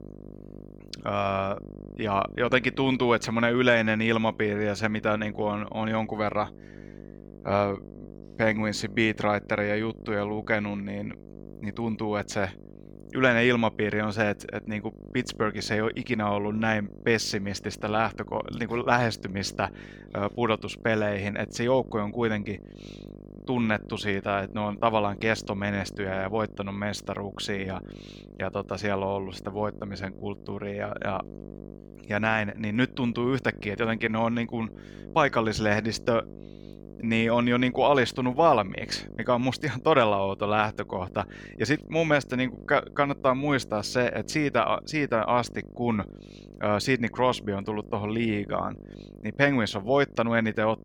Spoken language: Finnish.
öö, ja jotenkin tuntuu, että semmoinen yleinen ilmapiiri ja se, mitä niin kuin on, on, jonkun verran öö, Penguinsin Beatwriterin ja juttuja lukenut, niin, niin, tuntuu, että se yleinen ilmapiiri on se, että, että niin Pittsburghissa ei ole ikinä ollut näin pessimististä lähtöko- niin lähestymistä öö, pudotuspeleihin, että se joukko on kuitenkin tunnettu siitä, että ne on tavallaan kestomenestyjä ja voittanut mestaruuksia ja, ja tota, siellä on ollut sitä voittamisen kulttuuria ja, ja, ja näin, niin nyt tuntuu yhtäkkiä, että jotenkin ne on niin kuin paikallislehdistö niin on jo niin kuin alistunut valmiiksi, mikä on musta ihan todella outo lähtökohta. Ja sitten mun mielestä niin kuin kannattaa muistaa se, että siitä, siitä asti, kun Sidney Crosby on tullut tuohon liigaan, niin Penguins on voittanut eniten